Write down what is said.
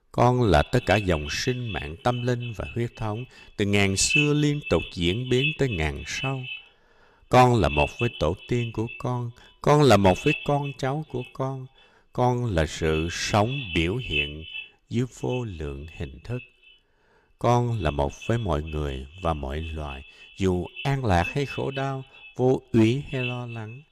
Con là tất cả dòng sinh mạng tâm linh và huyết thống từ ngàn xưa liên tục diễn biến tới ngàn sau. Con là một với tổ tiên của con, con là một với con cháu của con, con là sự sống biểu hiện dưới vô lượng hình thức. Con là một với mọi người và mọi loài dù an lạc hay khổ đau vô úy hay lo lắng,